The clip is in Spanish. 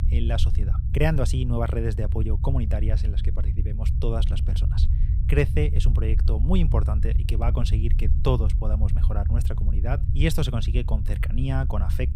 en la sociedad, creando así nuevas redes de apoyo comunitarias en las que participemos todas las personas. Crece es un proyecto muy importante y que va a conseguir que todos podamos mejorar nuestra comunidad y esto se consigue con cercanía, con